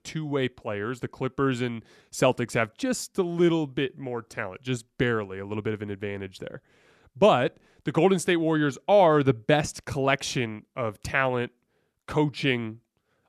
two way players, the Clippers and Celtics have just a little bit more talent, just barely a little bit of an advantage there. But the Golden State Warriors are the best collection of talent, coaching,